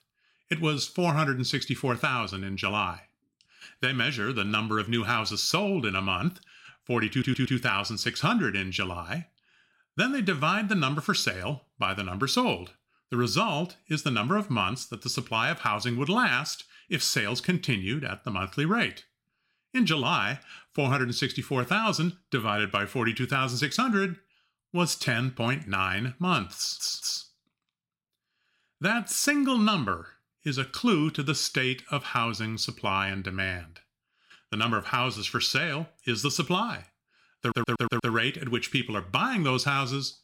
It was 464,000 in July. They measure the number of new houses sold in a month, 42,600 in July. Then they divide the number for sale by the number sold. The result is the number of months that the supply of housing would last if sales continued at the monthly rate. In July, 464,000 divided by 42,600 was 10.9 months. That single number. Is a clue to the state of housing supply and demand. The number of houses for sale is the supply. The rate at which people are buying those houses